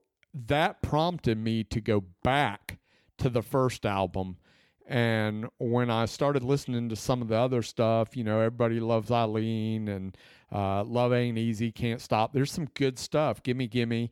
that prompted me to go back to the first album. And when I started listening to some of the other stuff, you know, everybody loves Eileen and uh Love Ain't Easy, Can't Stop. There's some good stuff. Gimme Gimme.